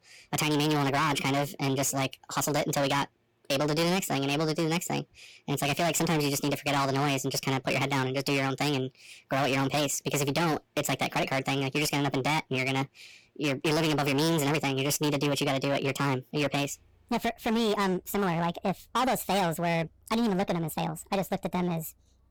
a tiny manual in a garage kind of and just like hustled it until we got able to do the next thing and able to do the next thing. And it's like, I feel like sometimes you just need to forget all the noise and just kind of put your head down and just do your own thing and grow at your own pace. Because if you don't, it's like that credit card thing. Like you're just gonna end up in debt and you're gonna you're you're living above your means and everything. You just need to do what you gotta do at your time, at your pace. Yeah, for for me, um similar. Like if all those fails were I didn't even look at them as fails. I just looked at them as